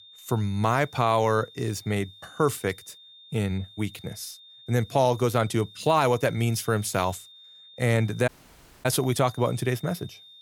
for my power is made perfect in weakness and then Paul goes on to apply what that means for himself and that's what we talk about in today's message